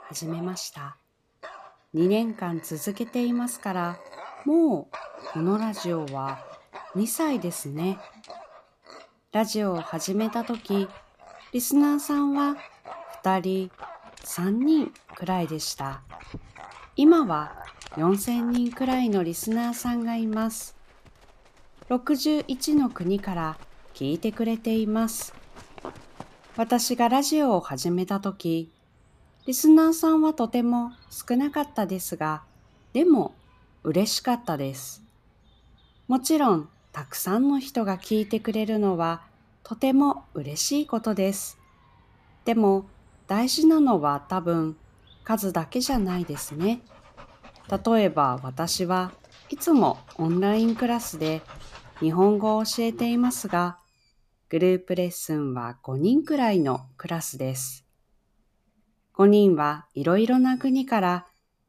始めました。2年間続けていますから、もうこのラジオは2歳ですね。ラジオを始めたとき、リスナーさんは2人3人くらいでした。今は4000人くらいのリスナーさんがいます。61の国から聞いてくれています。私がラジオを始めたとき、リスナーさんはとても少なかったですが、でも嬉しかったです。もちろんたくさんの人が聞いてくれるのは、とても嬉しいことです。でも大事なのは多分数だけじゃないですね。例えば私はいつもオンラインクラスで日本語を教えていますがグループレッスンは5人くらいのクラスです。5人はいろいろな国から